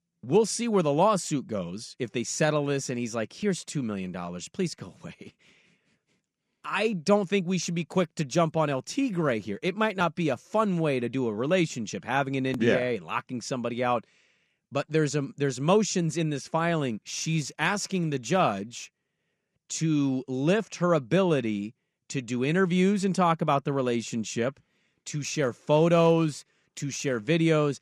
we'll see where the lawsuit goes if they settle this and he's like here's two million dollars please go away I don't think we should be quick to jump on El Tigre here. It might not be a fun way to do a relationship, having an NBA yeah. locking somebody out. But there's a, there's motions in this filing. She's asking the judge to lift her ability to do interviews and talk about the relationship, to share photos, to share videos.